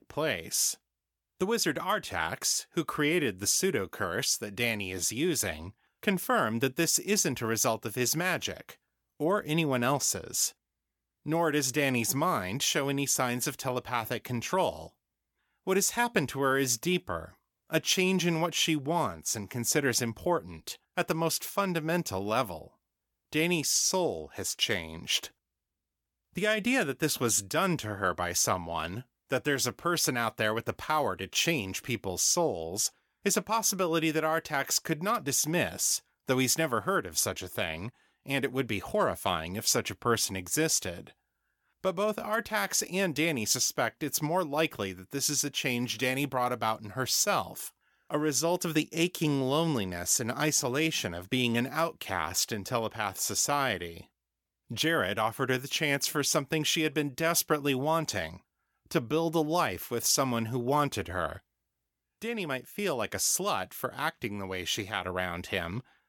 place. The wizard Artax, who created the pseudo curse that Danny is using, Confirm that this isn't a result of his magic, or anyone else's. Nor does Danny's mind show any signs of telepathic control. What has happened to her is deeper, a change in what she wants and considers important at the most fundamental level. Danny's soul has changed. The idea that this was done to her by someone, that there's a person out there with the power to change people's souls, is a possibility that Artax could not dismiss, though he's never heard of such a thing, and it would be horrifying if such a person existed. But both Artax and Danny suspect it's more likely that this is a change Danny brought about in herself, a result of the aching loneliness and isolation of being an outcast in telepath society. Jared offered her the chance for something she had been desperately wanting to build a life with someone who wanted her. Danny might feel like a slut for acting the way she had around him,